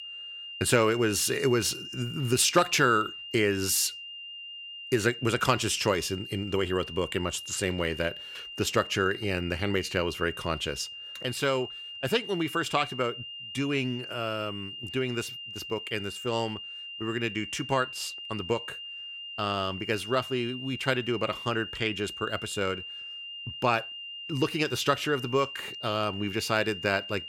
and so it was. It was the structure is is a was a conscious choice in in the way he wrote the book, in much the same way that the structure in the Handmaid's Tale was very conscious. And so I think when we first talked about doing um doing this this book and this film, we were going to do two parts on the book, um because roughly we tried to do about a hundred pages per episode, but. Looking at the structure of the book, um, we've decided that like